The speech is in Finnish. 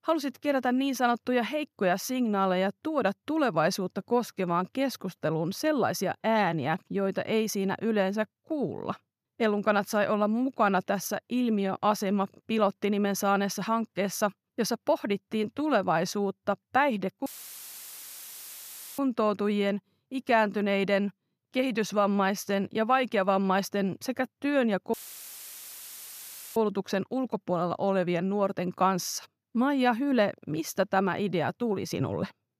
Halusit kerätä niin sanottuja heikkoja signaaleja tuoda tulevaisuutta koskevaan keskusteluun sellaisia ääniä, joita ei siinä yleensä kuulla. Ellunkanat sai olla mukana tässä Ilmiöasema-pilottinimen saaneessa hankkeessa, jossa pohdittiin tulevaisuutta päihdekuntoutujien, ikääntyneiden, kehitysvammaisten ja vaikeavammaisten sekä työn ja koulutuksen ulkopuolella olevien nuorten kanssa. Maija Hyle, mistä tämä idea tuli sinulle?